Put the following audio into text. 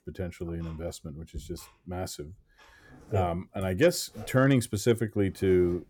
potentially in investment, which is just massive. Yeah. Um, and I guess turning specifically to,